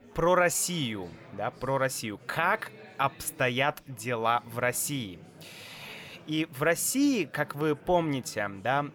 про Россию, да, про Россию. Как обстоят дела в России? И в России, как вы помните, да,